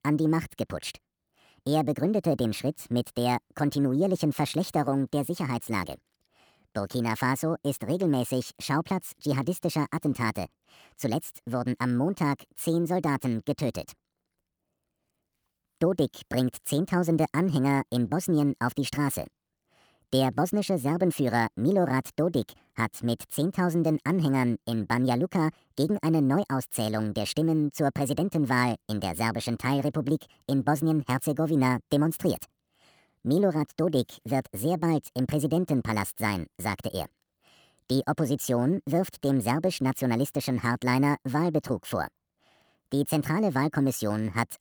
an die Macht geputscht. Er begründete den Schritt mit der kontinuierlichen Verschlechterung der Sicherheitslage. Burkina Faso ist regelmäßig Schauplatz dschihadistischer Attentate. Zuletzt wurden am Montag zehn Soldaten getötet. Dodik bringt Zehntausende Anhänger in Bosnien auf die Straße. Der bosnische Serbenführer Milorad Dodik hat mit Zehntausenden Anhängern in Banja Luka gegen eine Neuauszählung der Stimmen zur Präsidentenwahl in der Serbischen Teilrepublik in Bosnien-Herzegowina demonstriert. Milorad Dodik wird sehr bald im Präsidentenpalast sein, sagte er. Die Opposition wirft dem serbisch-nationalistischen Hardliner Wahlbetrug vor. Die Zentrale Wahlkommission hat